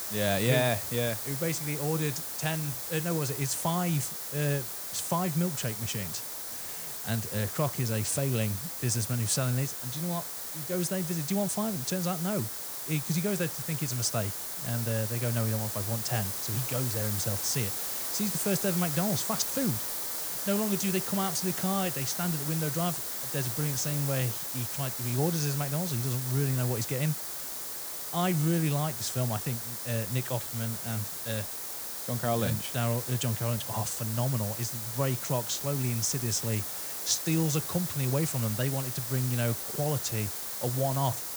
Yeah, yeah, who, yeah. Who basically ordered ten? Uh, no, was it? It's five. Uh, it's five milkshake machines, and uh, Kroc is a failing businessman who's selling these. And do you know what he goes there visits visits, Do you want five? And it turns out no. Because he goes there to think it's a mistake, and uh, they go, No, we don't want five, we ten. So he goes there himself to see it. He sees the first ever McDonald's fast food. No longer do they come out to the car, they stand at the window drive. There's a brilliant scene where he tried, he orders his McDonald's, he doesn't really know what he's getting. I really like this film. I think uh, Nick Offman and uh, John Carroll Lynch, Darryl, uh, John Carroll Lynch, oh, phenomenal. Is Ray Kroc slowly, insidiously, steals a company away from them. They wanted to bring, you know, quality. A one-off